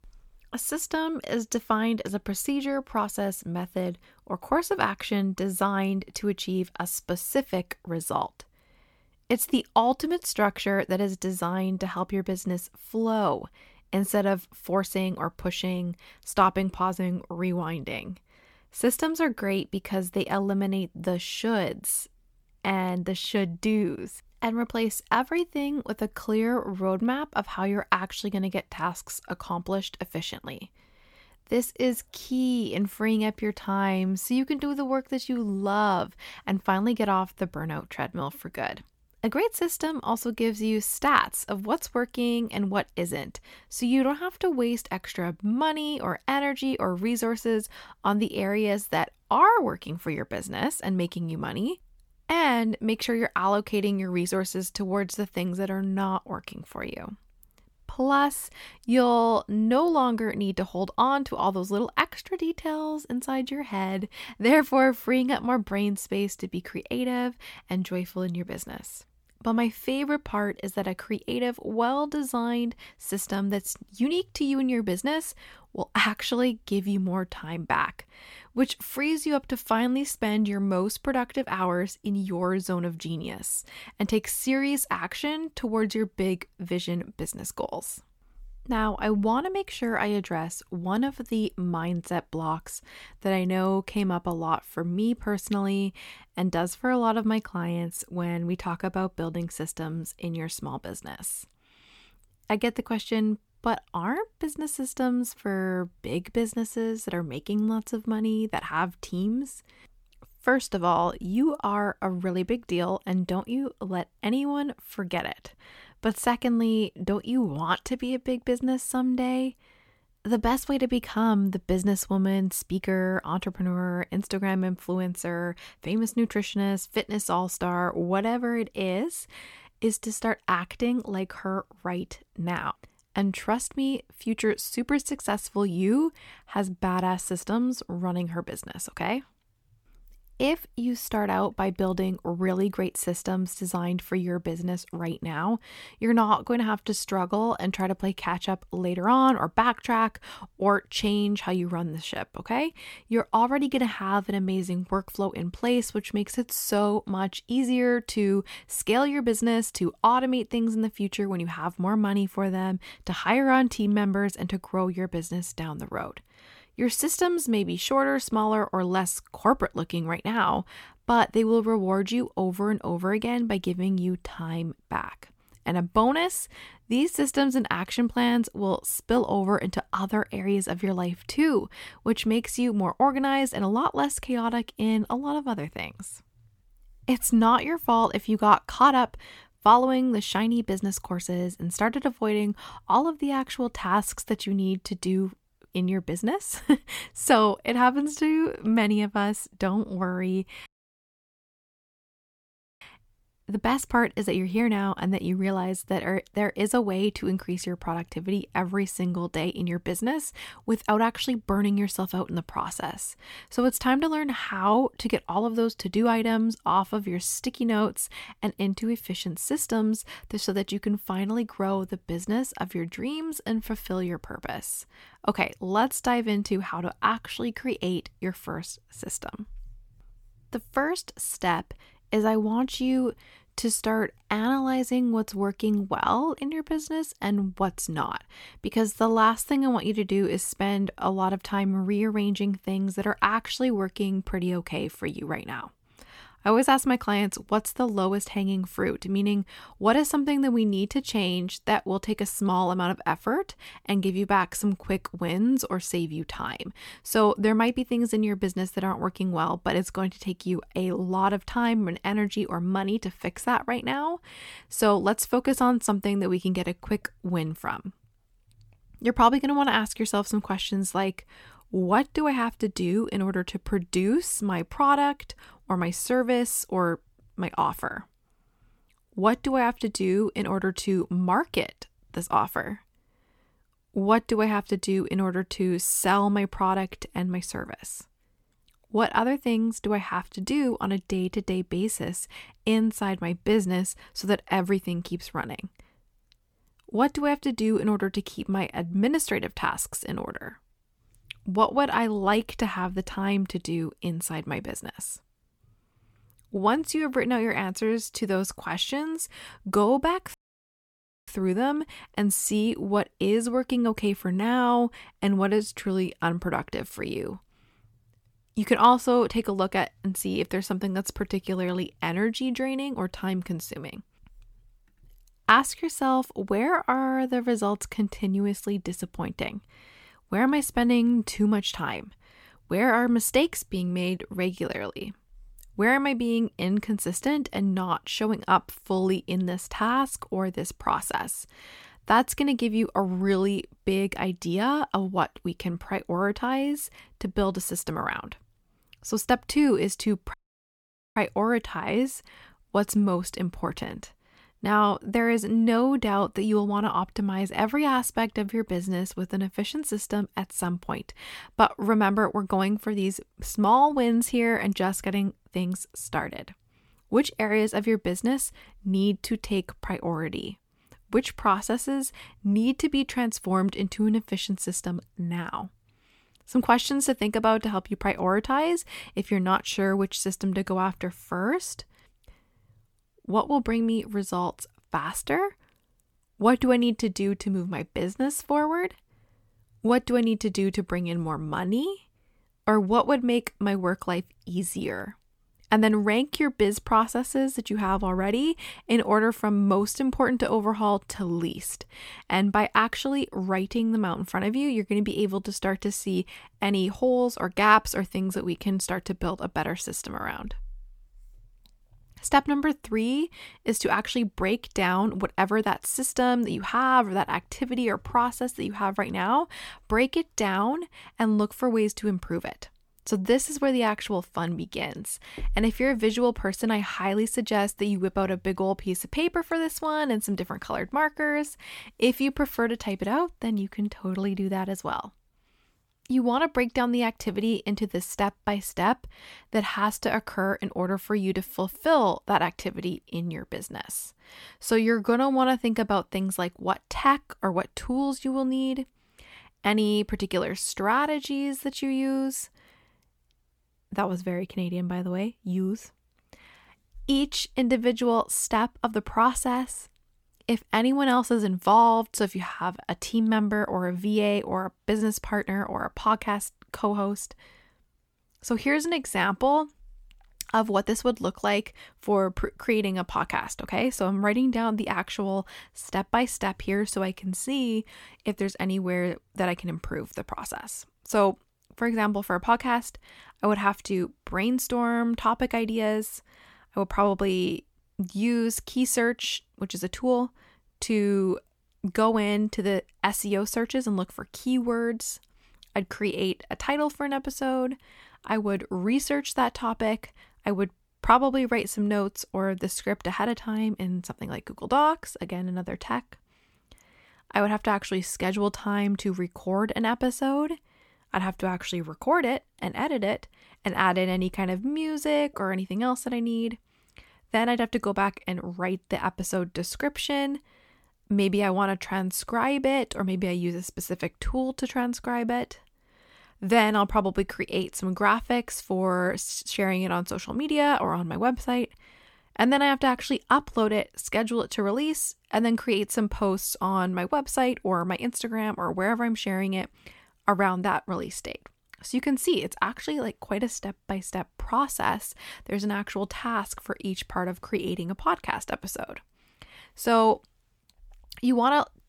A system is defined as a procedure, process, method, or course of action designed to achieve a specific result. It's the ultimate structure that is designed to help your business flow instead of forcing or pushing, stopping, pausing, or rewinding. Systems are great because they eliminate the shoulds and the should do's. And replace everything with a clear roadmap of how you're actually gonna get tasks accomplished efficiently. This is key in freeing up your time so you can do the work that you love and finally get off the burnout treadmill for good. A great system also gives you stats of what's working and what isn't, so you don't have to waste extra money or energy or resources on the areas that are working for your business and making you money. And make sure you're allocating your resources towards the things that are not working for you. Plus, you'll no longer need to hold on to all those little extra details inside your head, therefore, freeing up more brain space to be creative and joyful in your business. But my favorite part is that a creative, well designed system that's unique to you and your business will actually give you more time back, which frees you up to finally spend your most productive hours in your zone of genius and take serious action towards your big vision business goals. Now, I want to make sure I address one of the mindset blocks that I know came up a lot for me personally and does for a lot of my clients when we talk about building systems in your small business. I get the question, but aren't business systems for big businesses that are making lots of money that have teams? First of all, you are a really big deal, and don't you let anyone forget it. But secondly, don't you want to be a big business someday? The best way to become the businesswoman, speaker, entrepreneur, Instagram influencer, famous nutritionist, fitness all star, whatever it is, is to start acting like her right now. And trust me, future super successful you has badass systems running her business, okay? If you start out by building really great systems designed for your business right now, you're not going to have to struggle and try to play catch up later on or backtrack or change how you run the ship, okay? You're already going to have an amazing workflow in place, which makes it so much easier to scale your business, to automate things in the future when you have more money for them, to hire on team members, and to grow your business down the road. Your systems may be shorter, smaller, or less corporate looking right now, but they will reward you over and over again by giving you time back. And a bonus, these systems and action plans will spill over into other areas of your life too, which makes you more organized and a lot less chaotic in a lot of other things. It's not your fault if you got caught up following the shiny business courses and started avoiding all of the actual tasks that you need to do. In your business. so it happens to many of us. Don't worry. The best part is that you're here now and that you realize that er, there is a way to increase your productivity every single day in your business without actually burning yourself out in the process. So it's time to learn how to get all of those to do items off of your sticky notes and into efficient systems to, so that you can finally grow the business of your dreams and fulfill your purpose. Okay, let's dive into how to actually create your first system. The first step. Is I want you to start analyzing what's working well in your business and what's not. Because the last thing I want you to do is spend a lot of time rearranging things that are actually working pretty okay for you right now. I always ask my clients, what's the lowest hanging fruit? Meaning, what is something that we need to change that will take a small amount of effort and give you back some quick wins or save you time? So, there might be things in your business that aren't working well, but it's going to take you a lot of time and energy or money to fix that right now. So, let's focus on something that we can get a quick win from. You're probably going to want to ask yourself some questions like, what do I have to do in order to produce my product or my service or my offer? What do I have to do in order to market this offer? What do I have to do in order to sell my product and my service? What other things do I have to do on a day to day basis inside my business so that everything keeps running? What do I have to do in order to keep my administrative tasks in order? What would I like to have the time to do inside my business? Once you have written out your answers to those questions, go back through them and see what is working okay for now and what is truly unproductive for you. You can also take a look at and see if there's something that's particularly energy draining or time consuming. Ask yourself where are the results continuously disappointing? Where am I spending too much time? Where are mistakes being made regularly? Where am I being inconsistent and not showing up fully in this task or this process? That's going to give you a really big idea of what we can prioritize to build a system around. So, step two is to prioritize what's most important. Now, there is no doubt that you will want to optimize every aspect of your business with an efficient system at some point. But remember, we're going for these small wins here and just getting things started. Which areas of your business need to take priority? Which processes need to be transformed into an efficient system now? Some questions to think about to help you prioritize if you're not sure which system to go after first. What will bring me results faster? What do I need to do to move my business forward? What do I need to do to bring in more money? Or what would make my work life easier? And then rank your biz processes that you have already in order from most important to overhaul to least. And by actually writing them out in front of you, you're going to be able to start to see any holes or gaps or things that we can start to build a better system around. Step number three is to actually break down whatever that system that you have, or that activity or process that you have right now, break it down and look for ways to improve it. So, this is where the actual fun begins. And if you're a visual person, I highly suggest that you whip out a big old piece of paper for this one and some different colored markers. If you prefer to type it out, then you can totally do that as well. You want to break down the activity into the step by step that has to occur in order for you to fulfill that activity in your business. So, you're going to want to think about things like what tech or what tools you will need, any particular strategies that you use. That was very Canadian, by the way. Use each individual step of the process. If anyone else is involved, so if you have a team member or a VA or a business partner or a podcast co host. So here's an example of what this would look like for pr- creating a podcast. Okay. So I'm writing down the actual step by step here so I can see if there's anywhere that I can improve the process. So, for example, for a podcast, I would have to brainstorm topic ideas. I would probably Use Key Search, which is a tool, to go into the SEO searches and look for keywords. I'd create a title for an episode. I would research that topic. I would probably write some notes or the script ahead of time in something like Google Docs, again, another tech. I would have to actually schedule time to record an episode. I'd have to actually record it and edit it and add in any kind of music or anything else that I need. Then I'd have to go back and write the episode description. Maybe I want to transcribe it, or maybe I use a specific tool to transcribe it. Then I'll probably create some graphics for sharing it on social media or on my website. And then I have to actually upload it, schedule it to release, and then create some posts on my website or my Instagram or wherever I'm sharing it around that release date. So you can see it's actually like quite a step by step process. There's an actual task for each part of creating a podcast episode. So you want to